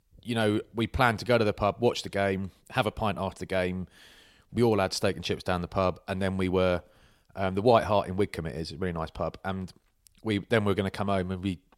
you know we planned to go to the pub watch the game have a pint after the game we all had steak and chips down the pub and then we were um, the white hart in Wigcombe, it is a really nice pub and we then we were going to come home and we,